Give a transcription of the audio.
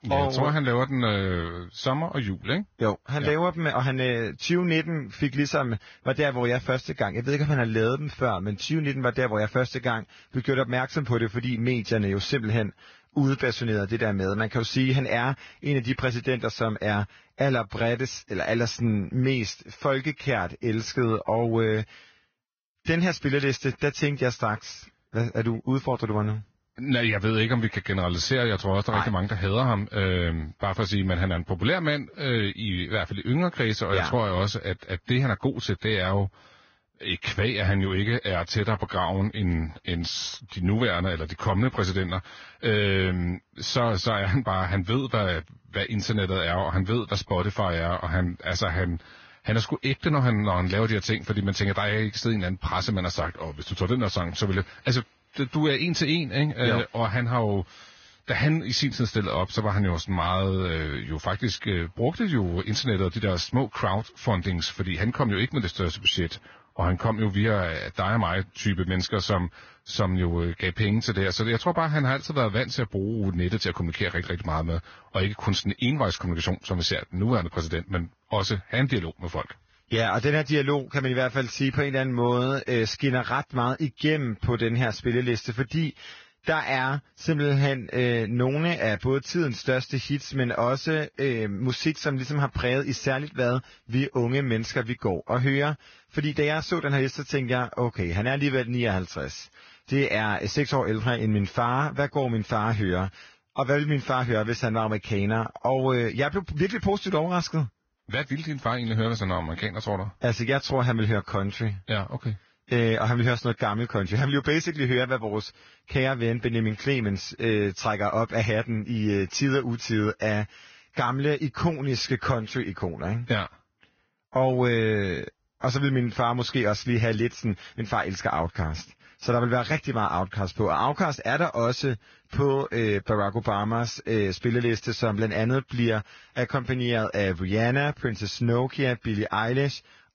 jeg og... tror, han laver den øh, sommer og jul, ikke? Jo, han ja. laver dem, og han, øh, 2019 fik ligesom, var der, hvor jeg første gang, jeg ved ikke, om han har lavet dem før, men 2019 var der, hvor jeg første gang blev gjort opmærksom på det, fordi medierne jo simpelthen udpersonerede det der med. Man kan jo sige, at han er en af de præsidenter, som er allerbredtes, eller aller sådan, mest folkekært elsket, og øh, den her spillerliste, der tænkte jeg straks, hvad er du, udfordrer du mig nu? Nej, jeg ved ikke, om vi kan generalisere. Jeg tror også, der er Nej. rigtig mange, der hader ham. Øhm, bare for at sige, at han er en populær mand, øh, i, i hvert fald i yngre kredse, og ja. jeg tror også, at, at det, han er god til, det er jo, et kvæg at han jo ikke er tættere på graven end, end de nuværende eller de kommende præsidenter, øhm, så, så er han bare... Han ved, hvad, hvad internettet er, og han ved, hvad Spotify er, og han, altså, han, han er sgu ægte, når han, når han laver de her ting, fordi man tænker, der er ikke sted en anden presse, man har sagt, og hvis du tager den er sang, så vil jeg... Altså, du er en til en, ikke? og han har jo, da han i sin tid stillede op, så var han jo også meget jo faktisk brugt jo internet og de der små crowdfundings, fordi han kom jo ikke med det største budget, og han kom jo via dig og mig type mennesker, som, som jo gav penge til det. Så jeg tror bare, at han har altid været vant til at bruge nettet til at kommunikere rigtig rigtig meget med, og ikke kun kunsten envejskommunikation som vi ser den nuværende præsident, men også han dialog med folk. Ja, og den her dialog, kan man i hvert fald sige, på en eller anden måde øh, skinner ret meget igennem på den her spilleliste, fordi der er simpelthen øh, nogle af både tidens største hits, men også øh, musik, som ligesom har præget særligt hvad vi unge mennesker vi går og høre. Fordi da jeg så den her liste, så tænkte jeg, okay, han er alligevel 59. Det er seks øh, år ældre end min far. Hvad går min far at høre? Og hvad ville min far høre, hvis han var amerikaner? Og øh, jeg blev virkelig positivt overrasket. Hvad vil din far egentlig høre, hvis han er amerikaner, tror du? Altså, jeg tror, han vil høre country. Ja, okay. Øh, og han vil høre sådan noget gammel country. Han vil jo basically høre, hvad vores kære ven Benjamin Clemens øh, trækker op af hatten i øh, tider og utid af gamle, ikoniske country-ikoner. Ikke? Ja. Og, øh, og så vil min far måske også lige have lidt sådan... Min far elsker Outcast. Så der vil være rigtig meget outcast på. Og outcast er der også på øh, Barack Obamas øh, spilleliste, som blandt andet bliver akkompagneret af Rihanna, Princess Nokia, Billie Eilish.